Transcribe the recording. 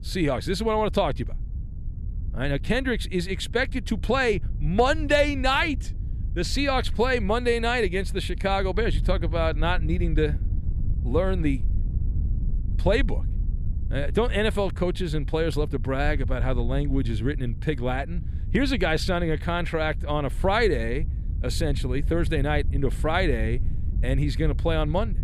Seahawks. This is what I want to talk to you about. Right, now Kendricks is expected to play Monday night. The Seahawks play Monday night against the Chicago Bears. You talk about not needing to learn the playbook. Uh, don't NFL coaches and players love to brag about how the language is written in pig Latin? Here's a guy signing a contract on a Friday, essentially, Thursday night into Friday, and he's going to play on